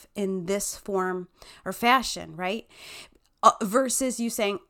in this form or fashion, right? Uh, versus you saying,